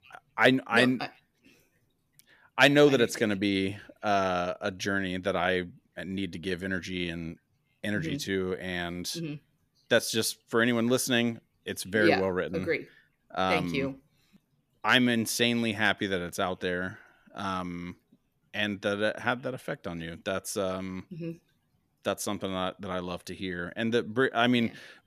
i I, well, I I know I, that it's gonna be uh, a journey that I need to give energy and energy mm-hmm. to and mm-hmm. that's just for anyone listening it's very yeah, well written great um, thank you I'm insanely happy that it's out there um and that it had that effect on you that's um mm-hmm that's something that, that I love to hear. And the, br- I mean, yeah.